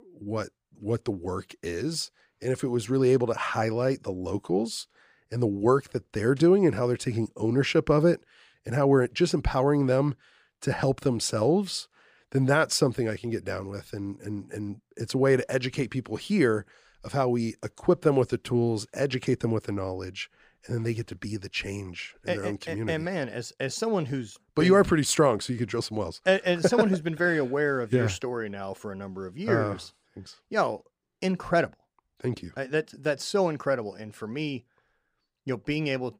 what what the work is and if it was really able to highlight the locals and the work that they're doing and how they're taking ownership of it and how we're just empowering them to help themselves then that's something i can get down with and and and it's a way to educate people here of how we equip them with the tools, educate them with the knowledge, and then they get to be the change in and, their own community. And, and man, as, as someone who's but been, you are pretty strong, so you could drill some wells. And someone who's been very aware of yeah. your story now for a number of years. Yeah, uh, incredible. Thank you. Uh, that's that's so incredible. And for me, you know, being able